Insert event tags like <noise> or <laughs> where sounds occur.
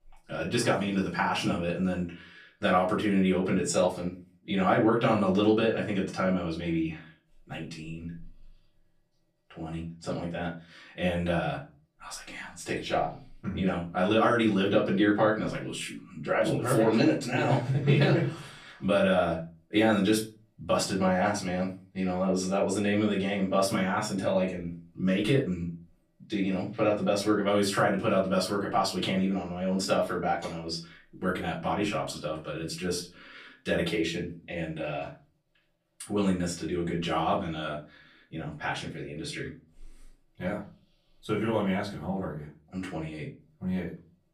uh, just got me into the passion of it and then that opportunity opened itself and you know i'd worked on them a little bit i think at the time i was maybe 19 20 something like that and uh i was like yeah let's take a shot mm-hmm. you know I, li- I already lived up in deer park and i was like well shoot drives well, only perfect. four minutes now yeah. <laughs> yeah but uh yeah and then just busted my ass man you know that was that was the name of the game bust my ass until i can make it and to, you know, put out the best work. I've always tried to put out the best work I possibly can, even on my own stuff or back when I was working at body shops and stuff. But it's just dedication and uh willingness to do a good job and a uh, you know passion for the industry. Yeah. So if you don't let me asking, how old are you? I'm 28. 28.